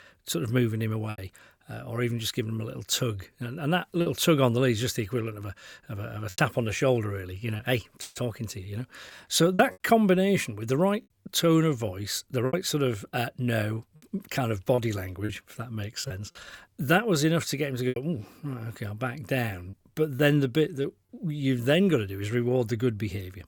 sort of moving him away. Uh, or even just giving him a little tug and, and that little tug on the lead is just the equivalent of a of a, of a tap on the shoulder really you know hey I'm talking to you you know so that combination with the right tone of voice the right sort of uh, no kind of body language if that makes sense that was enough to get him to go okay I'll back down but then the bit that you've then got to do is reward the good behavior